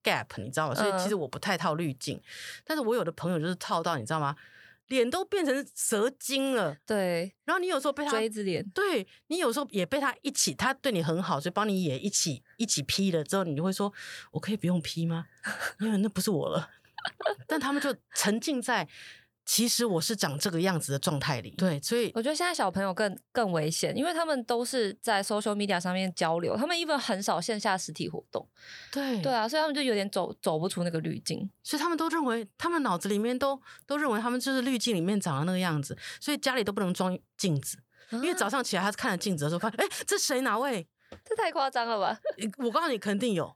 gap，你知道吗？所以其实我不太套滤镜，嗯、但是我有的朋友就是套到，你知道吗？脸都变成蛇精了，对。然后你有时候被他追子脸，对你有时候也被他一起，他对你很好，所以帮你也一起一起 P 了之后，你就会说：“我可以不用 P 吗？因为那不是我了。”但他们就沉浸在。其实我是长这个样子的状态里，对，所以我觉得现在小朋友更更危险，因为他们都是在 social media 上面交流，他们一般很少线下实体活动，对，对啊，所以他们就有点走走不出那个滤镜，所以他们都认为，他们脑子里面都都认为他们就是滤镜里面长的那个样子，所以家里都不能装镜子，因为早上起来他是看了镜子的时候，说、啊，哎，这谁哪位？这太夸张了吧？我告诉你，肯定有